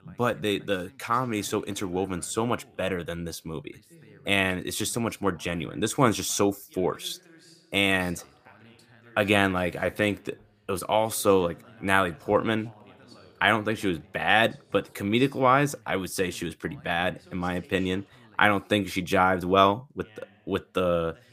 but they, the comedy is so interwoven so much better than this movie and it's just so much more genuine this one's just so forced and again like i think that, it was also like Natalie Portman. I don't think she was bad, but comedic wise, I would say she was pretty bad in my opinion. I don't think she jived well with the, with the